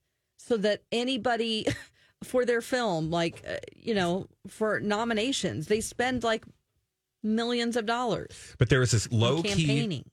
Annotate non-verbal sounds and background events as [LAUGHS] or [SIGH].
so that anybody [LAUGHS] for their film like uh, you know for nominations they spend like Millions of dollars, but there was this low campaigning. key,